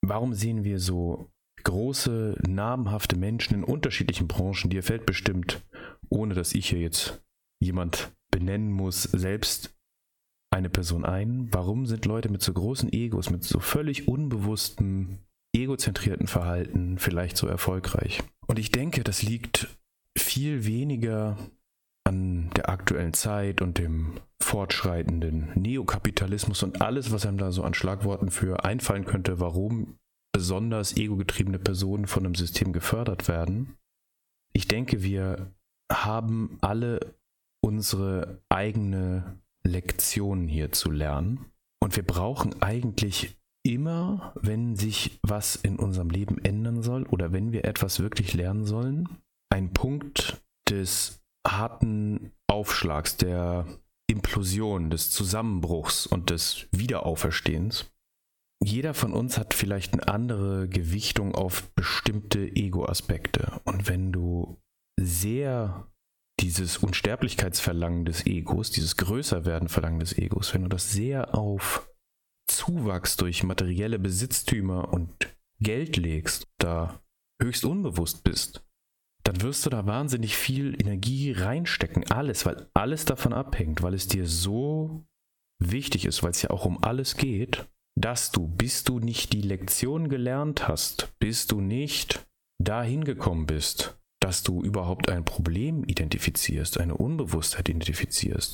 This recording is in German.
Warum sehen wir so große namhafte Menschen in unterschiedlichen Branchen? Dir fällt bestimmt, ohne dass ich hier jetzt jemand benennen muss, selbst eine Person ein. Warum sind Leute mit so großen Egos, mit so völlig unbewusstem egozentrierten Verhalten vielleicht so erfolgreich? Und ich denke, das liegt viel weniger an der aktuellen Zeit und dem fortschreitenden Neokapitalismus und alles, was einem da so an Schlagworten für einfallen könnte, warum besonders egogetriebene Personen von einem System gefördert werden. Ich denke, wir haben alle unsere eigene Lektion hier zu lernen. Und wir brauchen eigentlich immer, wenn sich was in unserem Leben ändern soll oder wenn wir etwas wirklich lernen sollen, ein Punkt des harten Aufschlags, der Implosion, des Zusammenbruchs und des Wiederauferstehens. Jeder von uns hat vielleicht eine andere Gewichtung auf bestimmte Ego-Aspekte. Und wenn du sehr dieses Unsterblichkeitsverlangen des Egos, dieses Größerwerdenverlangen des Egos, wenn du das sehr auf Zuwachs durch materielle Besitztümer und Geld legst, da höchst unbewusst bist, dann wirst du da wahnsinnig viel Energie reinstecken, alles, weil alles davon abhängt, weil es dir so wichtig ist, weil es ja auch um alles geht, dass du, bis du nicht die Lektion gelernt hast, bis du nicht dahin gekommen bist, dass du überhaupt ein Problem identifizierst, eine Unbewusstheit